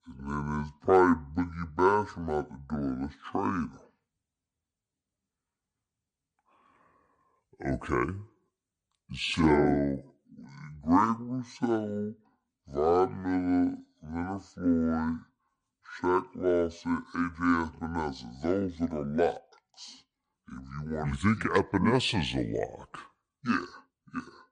And then it's probably Boogie Basham out the door. Let's trade them. Okay. So, so, Greg Rousseau, Von Miller, Leonard Floyd, Shaq Lawson, AJ Epenesa—those are the locks. If you want you to, you think Epenesa's a lock?